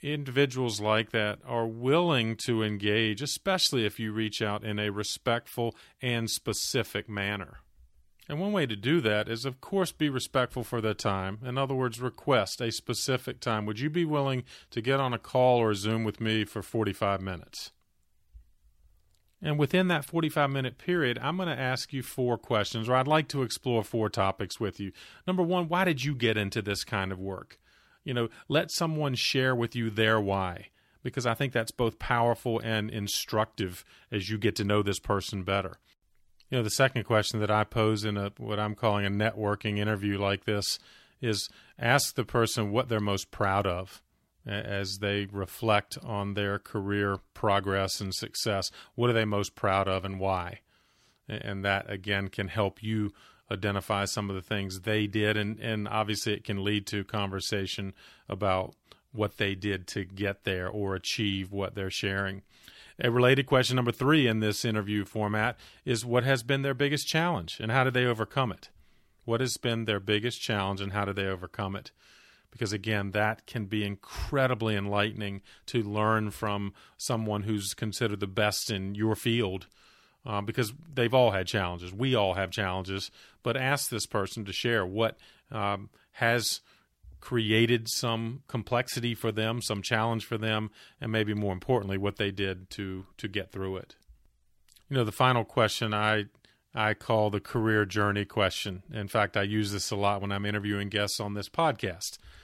Individuals like that are willing to engage, especially if you reach out in a respectful and specific manner. And one way to do that is, of course, be respectful for the time. In other words, request a specific time. Would you be willing to get on a call or zoom with me for 45 minutes? And within that 45-minute period, I'm going to ask you four questions, or I'd like to explore four topics with you. Number one, why did you get into this kind of work? you know let someone share with you their why because i think that's both powerful and instructive as you get to know this person better you know the second question that i pose in a what i'm calling a networking interview like this is ask the person what they're most proud of as they reflect on their career progress and success what are they most proud of and why and that again can help you Identify some of the things they did. And, and obviously, it can lead to conversation about what they did to get there or achieve what they're sharing. A related question, number three, in this interview format is what has been their biggest challenge and how did they overcome it? What has been their biggest challenge and how did they overcome it? Because, again, that can be incredibly enlightening to learn from someone who's considered the best in your field. Uh, because they've all had challenges, we all have challenges. But ask this person to share what um, has created some complexity for them, some challenge for them, and maybe more importantly, what they did to to get through it. You know, the final question I I call the career journey question. In fact, I use this a lot when I'm interviewing guests on this podcast,